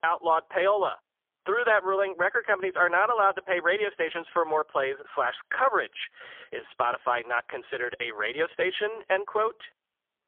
outlawed payola. Through that ruling, record companies are not allowed to pay radio stations for more plays slash coverage. Is Spotify not considered a radio station, end quote?